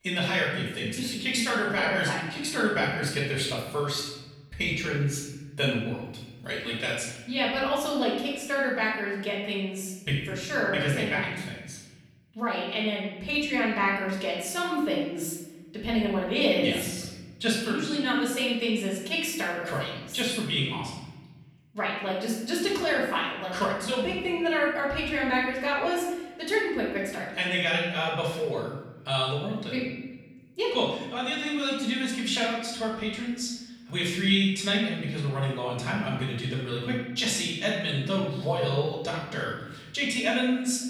in the hierarchy of things, you should, Kickstarter you backers, clarify. Kickstarter backers get their stuff first. Patrons then the world, right? Like that's yeah, but also like Kickstarter backers get things be- for sure because they and backed then, things. Right, and then Patreon backers get some things depending on what it is. Yes, just for, usually not the same things as Kickstarter correct. things. Just for being awesome. Right, like just just to clarify, like correct. So the big thing that our, our Patreon backers got was the turning point quick start, and they got it uh, before uh, the world did. Be- yep. cool. Uh, the other thing we like to do is give shout outs to our patrons. We have three tonight, and because we're running low on time, I'm going to do them really quick. Jesse Edmund, the Royal Doctor, JT Evans,